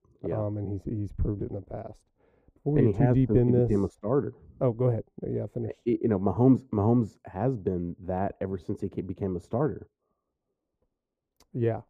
Yeah, um, and he's he's proved it in the past. Before we and he too has deep to in be this... a starter. Oh, go ahead. Yeah, finish. You know, Mahomes Mahomes has been that ever since he became a starter. Yeah.